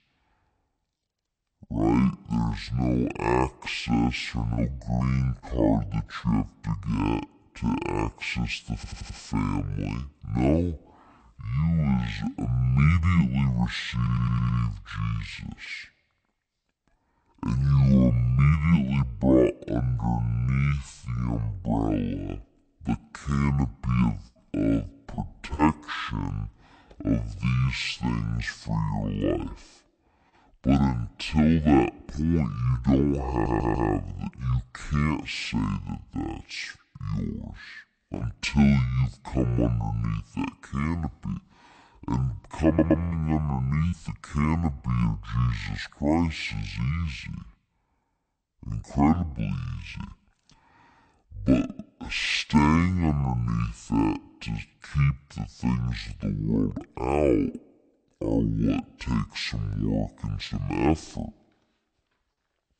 Right there's no access or no green card that you have to get to access the family. No, you is immediately received Jesus, and you are immediately brought underneath the umbrella, the canopy of of protection of these things for your life. But until that point, you don't have that. You can't say that that's yours until you've come underneath that canopy. And coming underneath the canopy of Jesus Christ is easy, incredibly easy. But staying underneath that to keep the things of the world out are what takes some work and some effort